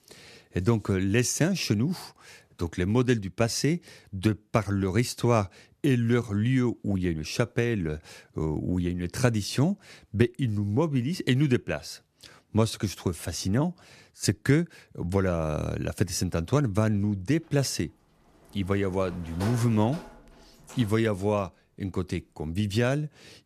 Et donc euh, les saints chez nous, donc les modèles du passé, de par leur histoire, et leur lieu où il y a une chapelle, où il y a une tradition, mais ils nous mobilisent et nous déplacent. Moi, ce que je trouve fascinant, c'est que voilà, la fête de Saint-Antoine va nous déplacer. Il va y avoir du mouvement, il va y avoir un côté convivial,